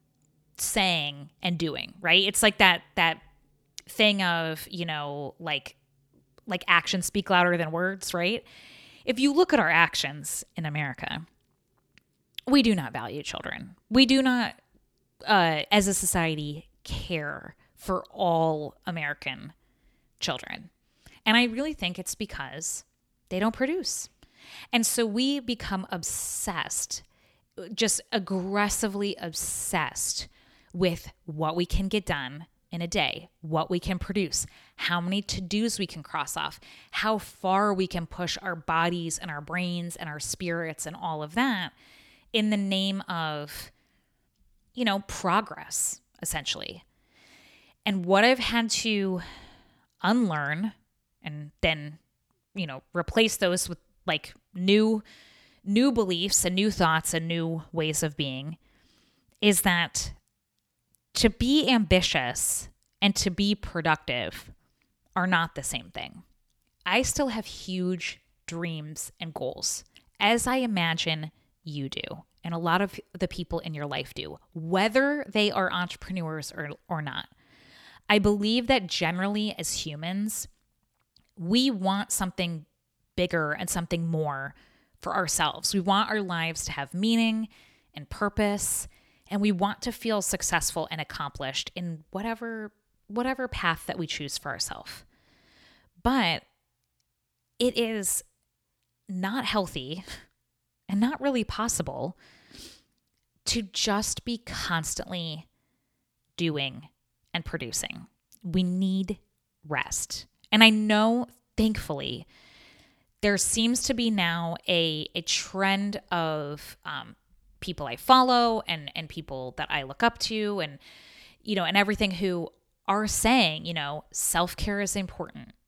saying and doing. Right? It's like that that thing of you know, like like actions speak louder than words. Right? If you look at our actions in America, we do not value children. We do not, uh, as a society, care for all American. Children. And I really think it's because they don't produce. And so we become obsessed, just aggressively obsessed with what we can get done in a day, what we can produce, how many to dos we can cross off, how far we can push our bodies and our brains and our spirits and all of that in the name of, you know, progress, essentially. And what I've had to unlearn and then you know replace those with like new new beliefs and new thoughts and new ways of being is that to be ambitious and to be productive are not the same thing i still have huge dreams and goals as i imagine you do and a lot of the people in your life do whether they are entrepreneurs or, or not I believe that generally, as humans, we want something bigger and something more for ourselves. We want our lives to have meaning and purpose, and we want to feel successful and accomplished in whatever, whatever path that we choose for ourselves. But it is not healthy and not really possible to just be constantly doing. And producing. We need rest. And I know, thankfully, there seems to be now a a trend of um people I follow and and people that I look up to and you know and everything who are saying, you know, self-care is important